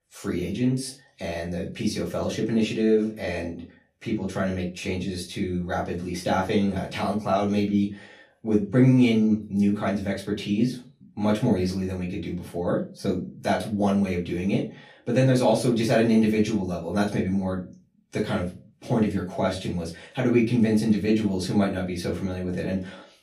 free agents and the PCO Fellowship Initiative, and people trying to make changes to rapidly staffing uh, Talent Cloud, maybe with bringing in new kinds of expertise much more easily than we could do before. So that's one way of doing it, but then there's also just at an individual level. And that's maybe more the kind of point of your question was, how do we convince individuals who might not be so familiar with it? And,